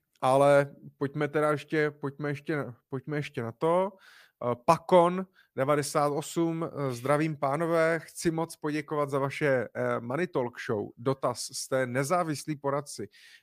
ale pojďme teda ještě, pojďme ještě, pojďme ještě na to. Pakon 98, zdravím pánové, chci moc poděkovat za vaše Money Talk Show. Dotaz z té nezávislý poradci.